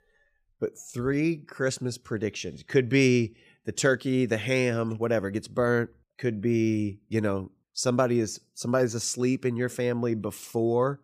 but three Christmas predictions could be the turkey, the ham, whatever gets burnt. Could be you know somebody is somebody's asleep in your family before